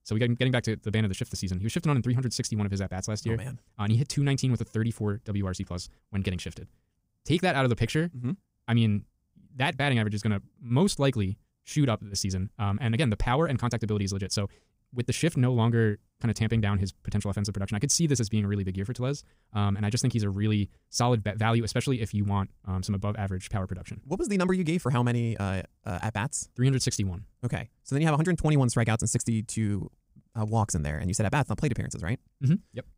So, we're get, getting back to the ban of the shift this season. He was shifted on in 361 of his at bats last year. Oh, man. Uh, and he hit 219 with a 34 WRC plus when getting shifted. Take that out of the picture. Mm-hmm. I mean, that batting average is going to most likely. Shoot up this season, um, and again the power and contact ability is legit. So, with the shift no longer kind of tamping down his potential offensive production, I could see this as being a really big year for Teles, um, and I just think he's a really solid bet value, especially if you want um, some above-average power production. What was the number you gave for how many uh, uh, at bats? Three hundred sixty-one. Okay, so then you have one hundred twenty-one strikeouts and sixty-two. 62- uh, walks in there, and you said at bats, not plate appearances, right? Mm-hmm. Yep.